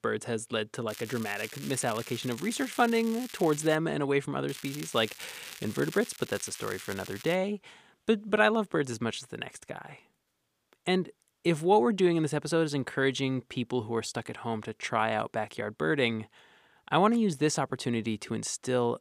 birds has led to like a dramatic misallocation of research funding towards them and away from other species like invertebrates but that's a story for another day but, but i love birds as much as the next guy and if what we're doing in this episode is encouraging people who are stuck at home to try out backyard birding i want to use this opportunity to instill